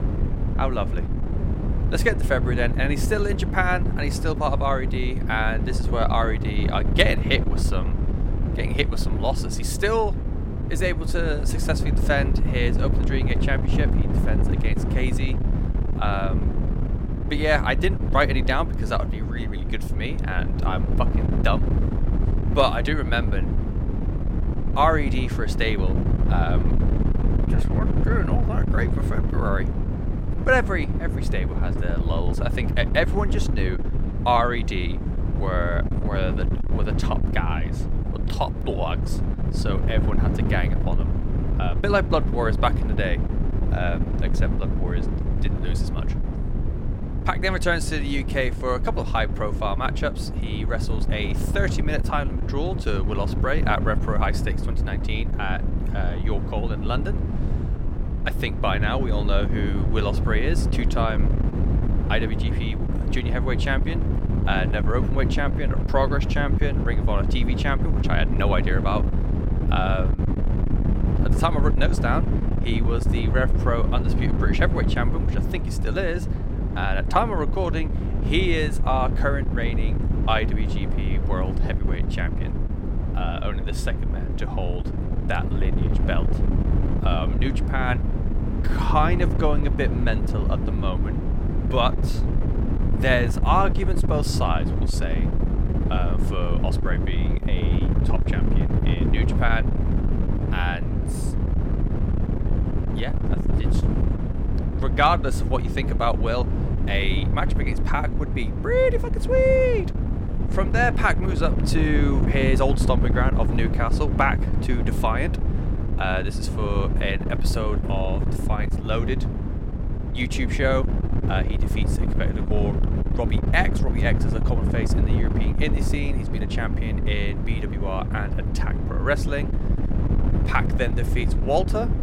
How lovely let's get to february then and he's still in japan and he's still part of red and this is where red are getting hit with some getting hit with some losses he still is able to successfully defend his open the dream gate championship he defends against kz um, but yeah i didn't write any down because that would be really really good for me and i'm fucking dumb but i do remember red for a stable um, just weren't doing all that great for february but every every stable has their lulls. I think everyone just knew R.E.D. were were the were the top guys, were top dogs. So everyone had to gang up on them. Uh, a bit like Blood Warriors back in the day, um, except Blood Warriors didn't lose as much. Pack then returns to the UK for a couple of high profile matchups. He wrestles a 30 minute time limit draw to Will Ospreay at Revpro High Stakes 2019 at uh, York Hall in London. I think by now we all know who Will Osprey is, two time IWGP Junior Heavyweight Champion, uh, Never Openweight Champion, or Progress Champion, Ring of Honor TV champion, which I had no idea about. Um, at the time I wrote notes down, he was the Rev Pro Undisputed British Heavyweight Champion, which I think he still is, and at the time of recording, he is our current reigning IWGP world heavyweight champion. Uh only the second man to hold that lineage belt. Um, New Japan Kind of going a bit mental at the moment, but there's arguments, both sides will say, uh, for Osprey being a top champion in New Japan. And yeah, just... regardless of what you think about Will, a matchup against Pac would be pretty fucking sweet. From there, Pac moves up to his old stomping ground of Newcastle, back to Defiant. Uh, this is for an episode of Defiance Loaded YouTube show. Uh, he defeats a competitor called Robbie X. Robbie X is a common face in the European indie scene. He's been a champion in BWR and Attack Pro Wrestling. Pack then defeats Walter,